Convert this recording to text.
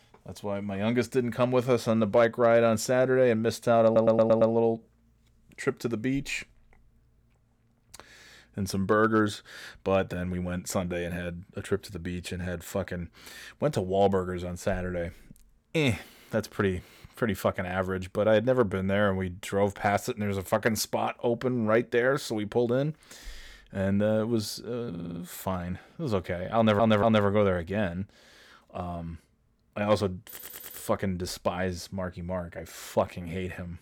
that's why my youngest didn't come with us on the bike ride on saturday and missed out a little trip to the beach and some burgers, but then we went Sunday and had a trip to the beach and had fucking went to Wahlburgers on Saturday. Eh, that's pretty pretty fucking average. But I had never been there and we drove past it and there's a fucking spot open right there, so we pulled in and uh, it was uh, fine. It was okay. I'll never go there again. Um, I also fucking despise Marky Mark. I fucking hate him.